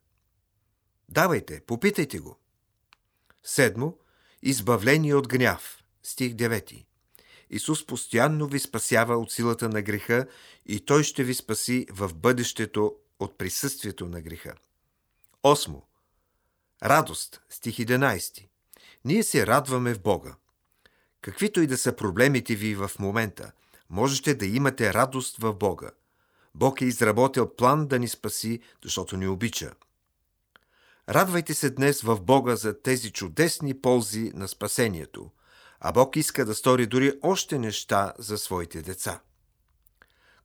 Давайте, попитайте го. Седмо. Избавление от гняв, стих 9. Исус постоянно ви спасява от силата на греха и Той ще ви спаси в бъдещето от присъствието на греха. Осмо. Радост, стих 11. Ние се радваме в Бога. Каквито и да са проблемите ви в момента, можете да имате радост в Бога. Бог е изработил план да ни спаси, защото ни обича. Радвайте се днес в Бога за тези чудесни ползи на спасението, а Бог иска да стори дори още неща за своите деца.